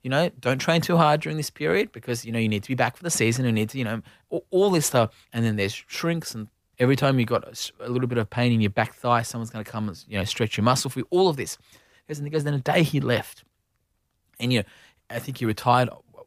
You know, don't train too hard during this period because, you know, you need to be back for the season and need to, you know, all, all this stuff. And then there's shrinks. And every time you got a little bit of pain in your back thigh, someone's going to come and, you know, stretch your muscle for you, all of this. And he then a day he left. And, you know, I think you retired.